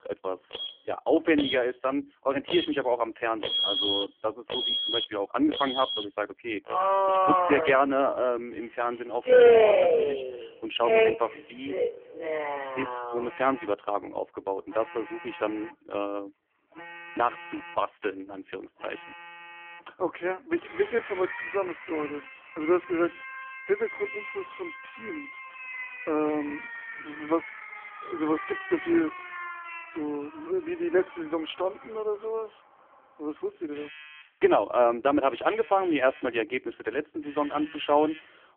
etwas ja, aufwendiger ist. Dann orientiere ich mich aber auch am Fernsehen. Also, das ist so, wie ich zum Beispiel auch angefangen habe, dass ich sage, okay, ich gucke sehr gerne ähm, im Fernsehen auch Motorsport natürlich und schaue mir einfach, wie ist so eine Fernsehübertragung aufgebaut. Und das versuche ich dann äh, nachzubasteln, in Anführungszeichen. Okay. Welche, welche Informationen sammelst du heute? Also du hast gesagt, Hintergrundinfos von Teams. Ähm, was, also was gibt es da viel zu, wie die letzte Saison standen oder sowas? Was wusstest du dir da? Genau. Ähm, damit habe ich angefangen, mir erstmal die Ergebnisse der letzten Saison anzuschauen